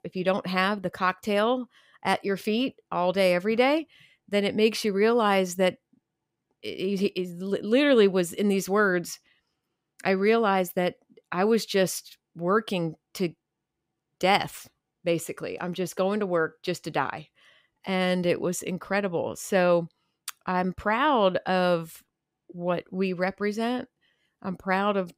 if you don't have the cocktail at your feet all day every day, then it makes you realize that it, it, it literally was in these words. I realized that I was just working. Death, basically. I'm just going to work just to die. And it was incredible. So I'm proud of what we represent. I'm proud of